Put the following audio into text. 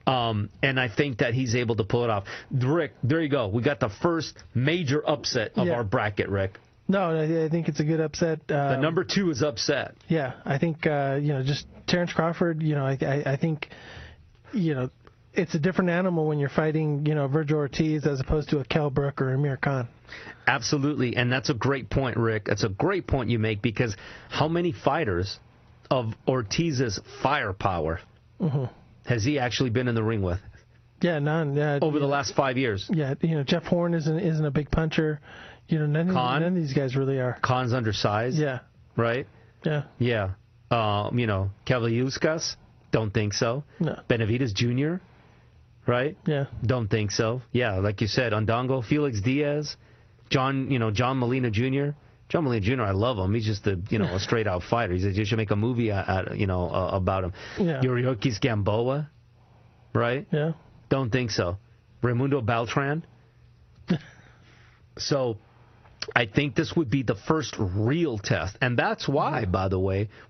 Um, and I think that he's able to pull it off. Rick, there you go. We got the first major upset of yeah. our bracket, Rick. No, I think it's a good upset. Um, the number two is upset. Yeah. I think, uh, you know, just Terrence Crawford, you know, I, I, I think, you know, it's a different animal when you're fighting, you know, Virgil Ortiz as opposed to a Kel Brook or Amir Khan. Absolutely. And that's a great point, Rick. That's a great point you make because how many fighters of Ortiz's firepower? Mm hmm. Has he actually been in the ring with? Yeah, none. Yeah, over yeah, the last five years. Yeah, you know Jeff Horn isn't isn't a big puncher. You know none of, none of these guys really are. Khan's undersized. Yeah. Right. Yeah. Yeah. Uh, you know Kevi Don't think so. No. Benavides Jr. Right. Yeah. Don't think so. Yeah, like you said, Undango, Felix Diaz, John. You know John Molina Jr. Jumali Junior, I love him. He's just a, you know, a straight-out fighter. He said like, you should make a movie, at, you know, uh, about him. Yeah. Yuryoki's Gamboa, right? Yeah. Don't think so. Raimundo Beltran. so, I think this would be the first real test, and that's why, yeah. by the way,